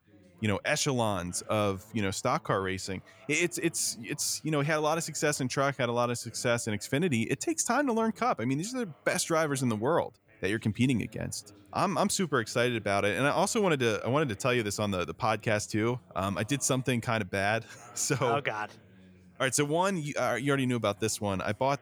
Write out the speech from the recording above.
You know, echelons of, you know, stock car racing. It's, it's, it's, you know, had a lot of success in truck, had a lot of success in Xfinity. It takes time to learn Cup. I mean, these are the best drivers in the world that you're competing against. I'm, I'm super excited about it. And I also wanted to, I wanted to tell you this on the, the podcast too. Um, I did something kind of bad. So, oh God. All right. So, one, you, uh, you already knew about this one. I bought